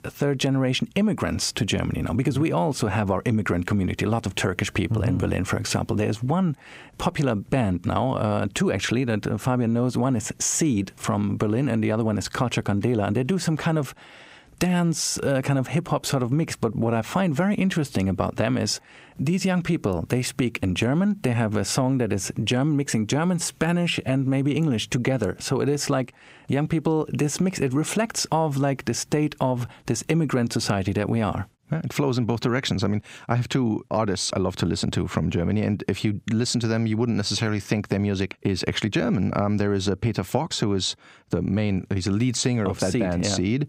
third generation immigrants to Germany now, because we also have our immigrant community, a lot of Turkish people mm-hmm. in Berlin, for example. There's one. Popular band now, uh, two actually that Fabian knows. One is Seed from Berlin and the other one is Culture Candela. And they do some kind of dance, uh, kind of hip hop sort of mix. But what I find very interesting about them is these young people, they speak in German. They have a song that is German, mixing German, Spanish, and maybe English together. So it is like young people, this mix, it reflects of like the state of this immigrant society that we are. It flows in both directions. I mean, I have two artists I love to listen to from Germany, and if you listen to them, you wouldn't necessarily think their music is actually German. Um, there is a Peter Fox who is the main—he's the lead singer oh, of that Seed, band yeah.